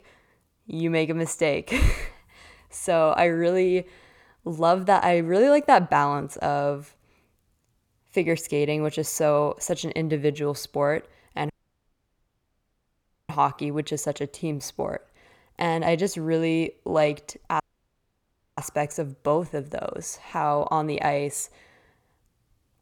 you make a mistake. so I really love that. I really like that balance of figure skating, which is so such an individual sport, and hockey, which is such a team sport. And I just really liked aspects of both of those. How on the ice,